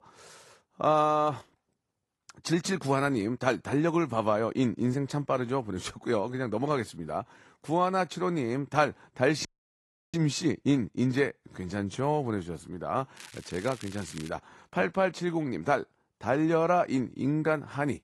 아... 7791님 달 달력을 봐봐요 인 인생 참 빠르죠 보내주셨고요 그냥 넘어가겠습니다 9175님 달 달심씨 인 인제 괜찮죠 보내주셨습니다 제가 괜찮습니다 8870님 달 달려라 인 인간하니